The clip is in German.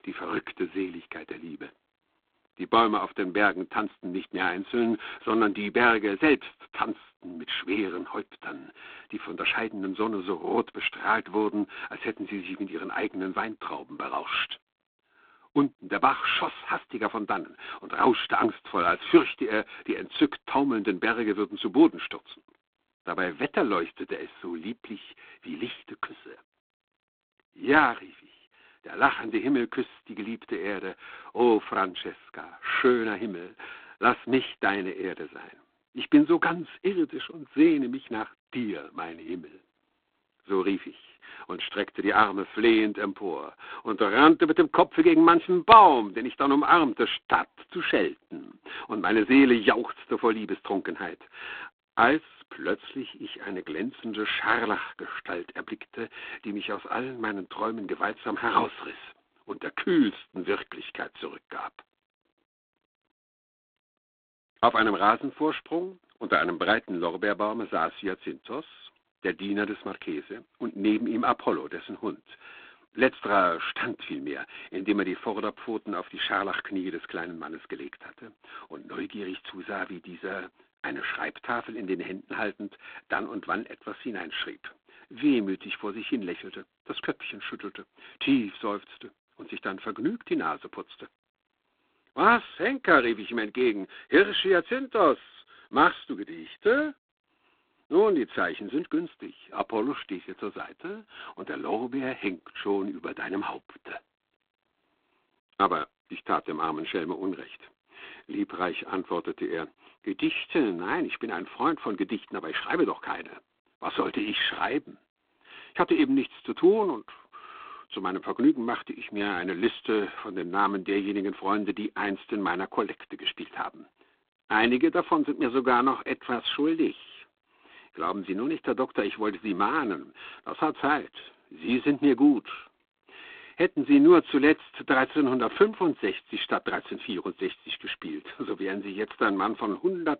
die verrückte Seligkeit der Liebe. Die Bäume auf den Bergen tanzten nicht mehr einzeln, sondern die Berge selbst tanzten mit schweren Häuptern, die von der scheidenden Sonne so rot bestrahlt wurden, als hätten sie sich mit ihren eigenen Weintrauben berauscht. Unten der Bach schoss hastiger von dannen und rauschte angstvoll, als fürchte er, die entzückt taumelnden Berge würden zu Boden stürzen. Dabei Wetterleuchtete es so lieblich wie lichte Küsse. Ja, rief ich der lachende himmel küsst die geliebte erde o francesca schöner himmel lass mich deine erde sein ich bin so ganz irdisch und sehne mich nach dir mein himmel so rief ich und streckte die arme flehend empor und rannte mit dem kopfe gegen manchen baum den ich dann umarmte statt zu schelten und meine seele jauchzte vor liebestrunkenheit als plötzlich ich eine glänzende Scharlachgestalt erblickte, die mich aus allen meinen Träumen gewaltsam herausriß und der kühlsten Wirklichkeit zurückgab. Auf einem Rasenvorsprung unter einem breiten Lorbeerbaume saß Jacinthos, der Diener des Marchese, und neben ihm Apollo, dessen Hund. Letzterer stand vielmehr, indem er die Vorderpfoten auf die Scharlachknie des kleinen Mannes gelegt hatte und neugierig zusah, wie dieser eine Schreibtafel in den Händen haltend, dann und wann etwas hineinschrieb, wehmütig vor sich hin lächelte, das Köpfchen schüttelte, tief seufzte und sich dann vergnügt die Nase putzte. Was, Henker? rief ich ihm entgegen. Hirsch, Zintos, machst du Gedichte? Nun, die Zeichen sind günstig. Apollo steht hier zur Seite, und der Lorbeer hängt schon über deinem Haupte. Aber ich tat dem armen Schelme Unrecht liebreich antwortete er Gedichte? Nein, ich bin ein Freund von Gedichten, aber ich schreibe doch keine. Was sollte ich schreiben? Ich hatte eben nichts zu tun, und zu meinem Vergnügen machte ich mir eine Liste von den Namen derjenigen Freunde, die einst in meiner Kollekte gespielt haben. Einige davon sind mir sogar noch etwas schuldig. Glauben Sie nur nicht, Herr Doktor, ich wollte Sie mahnen. Das hat Zeit. Sie sind mir gut. Hätten Sie nur zuletzt 1365 statt 1364 gespielt, so wären Sie jetzt ein Mann von